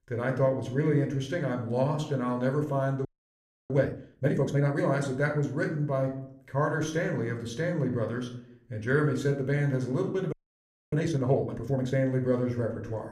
that i thought was really interesting i'm lost and i'll never find the way. many folks may not realize that that was written by carter stanley of the stanley brothers and jeremy said the band has a little bit of an ace in the hole when performing stanley brothers